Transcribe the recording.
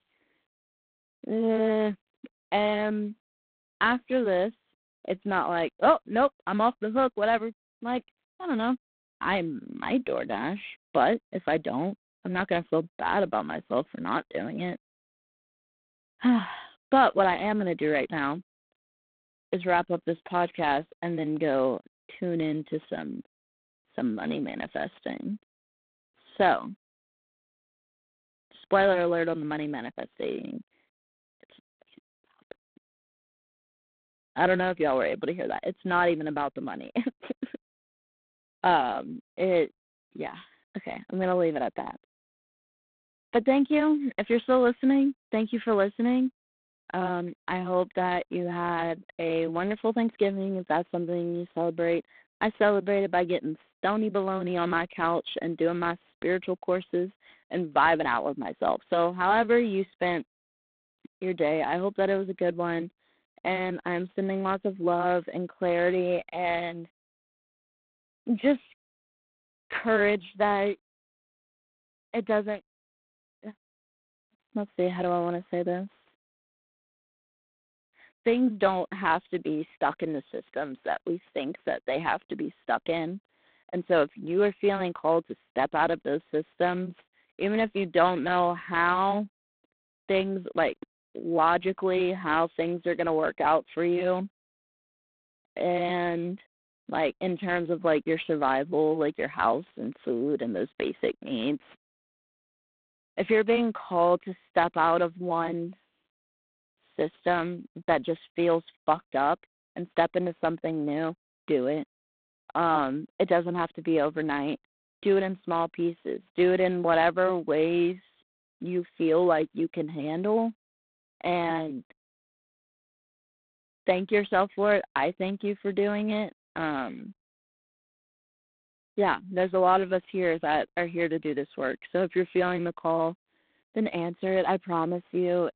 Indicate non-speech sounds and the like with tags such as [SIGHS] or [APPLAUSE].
eh. um eh. after this, it's not like, oh, nope, I'm off the hook whatever. Like, I don't know. i might DoorDash, but if I don't, I'm not going to feel bad about myself for not doing it. [SIGHS] But, what I am gonna do right now is wrap up this podcast and then go tune into some some money manifesting. So spoiler alert on the money manifesting. It's, I don't know if y'all were able to hear that. It's not even about the money. [LAUGHS] um, it, yeah, okay. I'm gonna leave it at that. But thank you. If you're still listening, thank you for listening. Um, I hope that you had a wonderful Thanksgiving. If that's something you celebrate, I celebrated by getting stony baloney on my couch and doing my spiritual courses and vibing out with myself. So, however, you spent your day, I hope that it was a good one. And I'm sending lots of love and clarity and just courage that it doesn't. Let's see, how do I want to say this? things don't have to be stuck in the systems that we think that they have to be stuck in. And so if you are feeling called to step out of those systems, even if you don't know how things like logically how things are going to work out for you and like in terms of like your survival, like your house and food and those basic needs. If you're being called to step out of one system that just feels fucked up and step into something new. Do it. Um it doesn't have to be overnight. Do it in small pieces. Do it in whatever ways you feel like you can handle and thank yourself for it. I thank you for doing it. Um Yeah, there's a lot of us here that are here to do this work. So if you're feeling the call, then answer it. I promise you